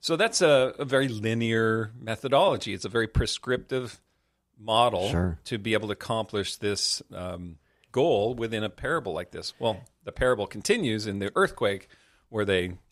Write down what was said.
So that's a, a very linear methodology. It's a very prescriptive model sure. to be able to accomplish this. Um, goal within a parable like this well the parable continues in the earthquake where they